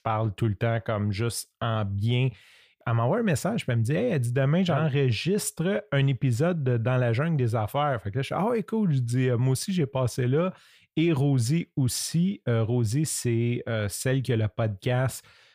parle tout le temps comme juste en bien. Elle m'envoie un message, puis elle me dit hey, Elle dit demain, j'enregistre un épisode de dans la jungle des affaires. Fait que là, je suis Ah oh, écoute, cool. Je dis Moi aussi, j'ai passé là. Et Rosie aussi. Euh, Rosie, c'est euh, celle qui a le podcast